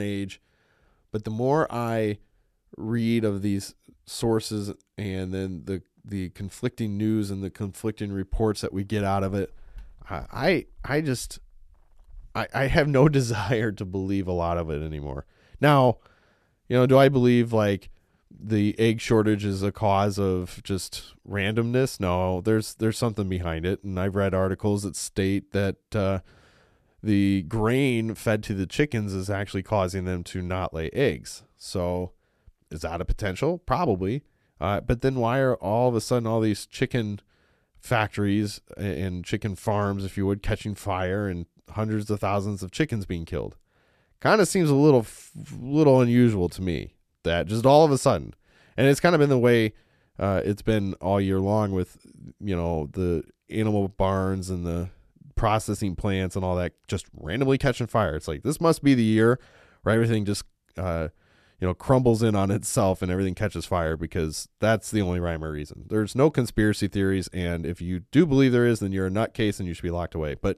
age, but the more I read of these sources and then the the conflicting news and the conflicting reports that we get out of it, I I just I I have no desire to believe a lot of it anymore. Now, you know, do I believe like the egg shortage is a cause of just randomness? No, there's there's something behind it, and I've read articles that state that uh the grain fed to the chickens is actually causing them to not lay eggs so is that a potential probably uh, but then why are all of a sudden all these chicken factories and chicken farms if you would catching fire and hundreds of thousands of chickens being killed kind of seems a little little unusual to me that just all of a sudden and it's kind of been the way uh, it's been all year long with you know the animal barns and the processing plants and all that just randomly catching fire it's like this must be the year where everything just uh, you know crumbles in on itself and everything catches fire because that's the only rhyme or reason there's no conspiracy theories and if you do believe there is then you're a nutcase and you should be locked away but